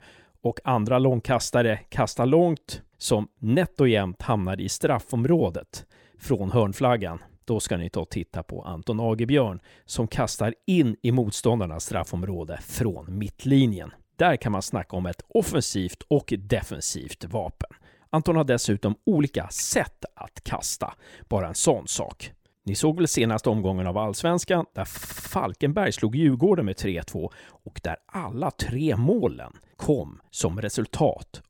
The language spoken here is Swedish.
och andra långkastare kastar långt som nätt och hamnar i straffområdet från hörnflaggan. Då ska ni ta och titta på Anton Agerbjörn som kastar in i motståndarnas straffområde från mittlinjen. Där kan man snacka om ett offensivt och defensivt vapen. Anton har dessutom olika sätt att kasta. Bara en sån sak. Ni såg väl senaste omgången av allsvenskan där Falkenberg slog Djurgården med 3-2 och där alla tre målen kom som resultat